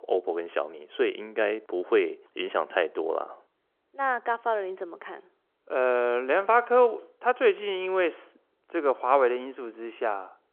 OPPO 跟小米，所以应该不会影响太多啦。那 Gaffer 你怎么看？呃，联发科它最近因为这个华为的因素之下